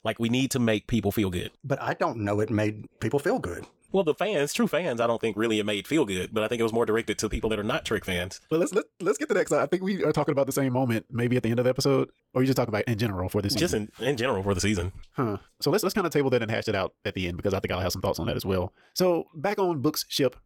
like we need to make people feel good but I don't know it made people feel good well the fans true fans I don't think really it made feel good but I think it was more directed to people that are not trick fans well let's let's Let's get to that because I think we are talking about the same moment, maybe at the end of the episode, or are you just talking about in general for this just season. In, in general for the season, huh? So let's let's kind of table that and hash it out at the end because I think I'll have some thoughts on that as well. So back on Book's ship,